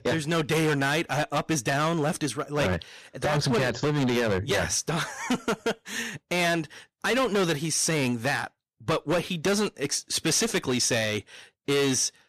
there's no day or night. I, up is down, left is right. Like, right. That's dogs and cats it, living together. Yes. Yeah. and I don't know that he's saying that, but what he doesn't ex- specifically say is,